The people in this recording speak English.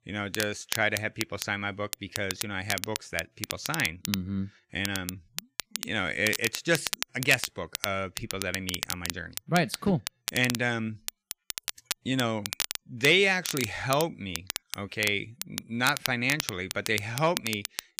you know just try to have people sign my book because you know I have books that people sign mm-hmm. and um you know it, it's just a guest book of people that I meet on my journey right, it's cool, and um you know, they actually help me. Okay, not financially, but they help me,